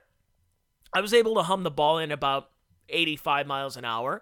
I was able to hum the ball in about 85 miles an hour.